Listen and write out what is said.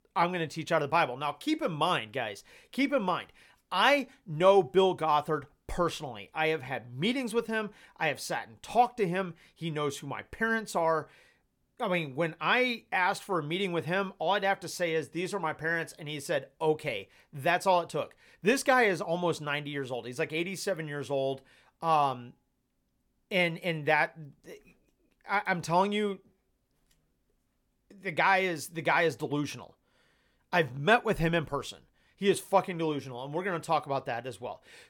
i'm going to teach out of the bible now keep in mind guys keep in mind i know bill gothard personally i have had meetings with him i have sat and talked to him he knows who my parents are i mean when i asked for a meeting with him all i'd have to say is these are my parents and he said okay that's all it took this guy is almost 90 years old he's like 87 years old um, and and that i'm telling you the guy is the guy is delusional i've met with him in person he is fucking delusional. And we're going to talk about that as well.